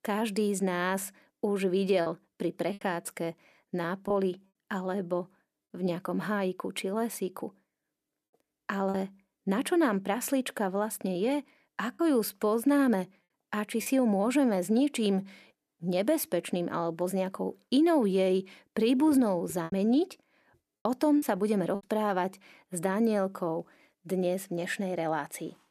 každý z nás už videl pri prechádzke na poli alebo v nejakom hájku či lesíku. Ale na čo nám praslička vlastne je, ako ju spoznáme a či si ju môžeme s ničím nebezpečným alebo s nejakou inou jej príbuznou zameniť, o tom sa budeme rozprávať s Danielkou dnes v dnešnej relácii.